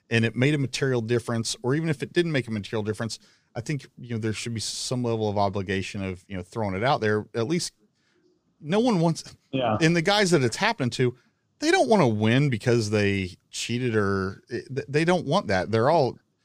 and it made a material difference or even if it didn't make a material difference i think you know there should be some level of obligation of you know throwing it out there at least no one wants yeah in the guys that it's happened to they don't want to win because they cheated or they don't want that they're all